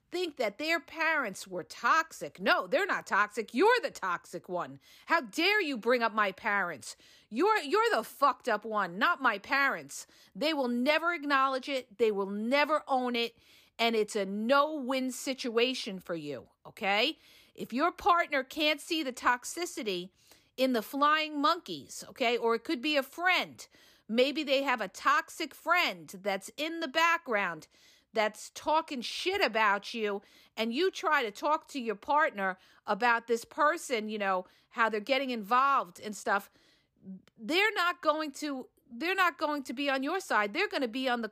think that their parents were toxic. No, they're not toxic. You're the toxic one. How dare you bring up my parents? You're you're the fucked up one, not my parents. They will never acknowledge it. They will never own it, and it's a no-win situation for you, okay? If your partner can't see the toxicity in the flying monkeys, okay? Or it could be a friend. Maybe they have a toxic friend that's in the background that's talking shit about you and you try to talk to your partner about this person, you know, how they're getting involved and stuff. They're not going to they're not going to be on your side. They're going to be on the